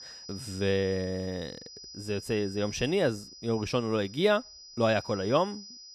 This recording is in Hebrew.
וזה יוצא איזה יום שני, אז יום ראשון הוא לא הגיע, לא היה כל היום,